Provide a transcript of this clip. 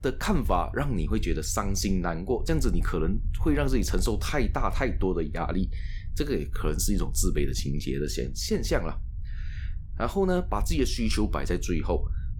的看法让你会觉得伤心难过，这样子你可能会让自己承受太大太多的压力，这个也可能是一种自卑的情节的现现象了。然后呢，把自己的需求摆在最后